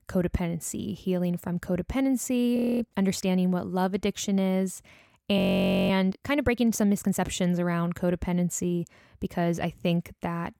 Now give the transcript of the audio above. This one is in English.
codependency, healing from codependency, understanding what love addiction is, and kind of breaking some misconceptions around codependency because I think that